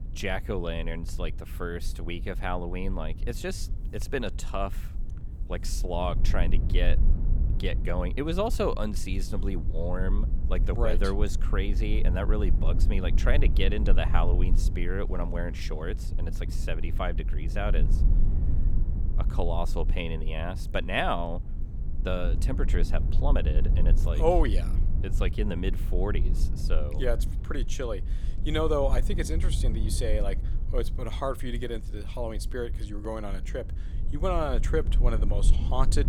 jack-o'-lanterns like the first week of halloween like it's just it's been a tough like slog trying to get get going it was also unseasonably warm like the right. weather was crazy and that really bugs me like trying to get into the halloween spirit when i'm wearing shorts and it's like 75 degrees out is a colossal pain in the ass but now the temperatures have plummeted and it's like oh yeah it's like in the mid-40s so yeah it's pretty chilly you know though i think it's interesting that you say like oh it's been hard for you to get into the halloween spirit because you were going on a trip you went on a trip to one of the most haunted